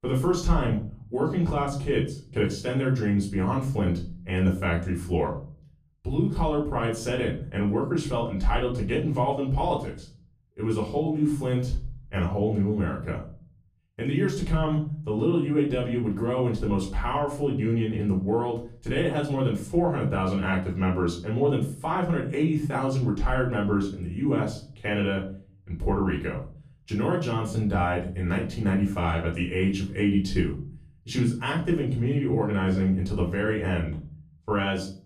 the first time, working class kids could extend their dreams beyond Flint and the factory floor. Blue-collar pride set in and workers felt entitled to get involved in politics. It was a whole new flint and a whole new America. In the years to come, the little UAW would grow into the most powerful union in the world. Today it has more than 400,000 active members and more than 580,000 retired members in the US, Canada, and Puerto Rico. Janora Johnson died in 1995 at the age of 82. She was active in community organizing until the very end whereas